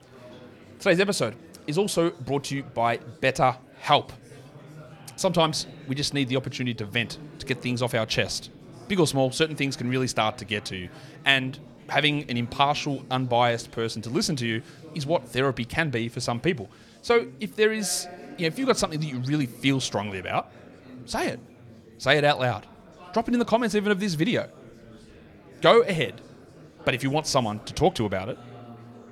today's episode is also brought to you by better help sometimes we just need the opportunity to vent to get things off our chest big or small certain things can really start to get to you and having an impartial unbiased person to listen to you is what therapy can be for some people so if there is you know if you've got something that you really feel strongly about say it say it out loud drop it in the comments even of this video go ahead but if you want someone to talk to about it